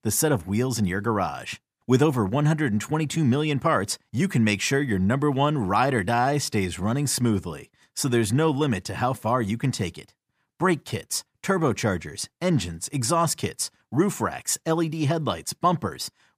the set of wheels in your garage. With over 122 million parts, you can make sure your number one ride or die stays running smoothly, so there's no limit to how far you can take it. Brake kits, turbochargers, engines, exhaust kits, roof racks, LED headlights, bumpers,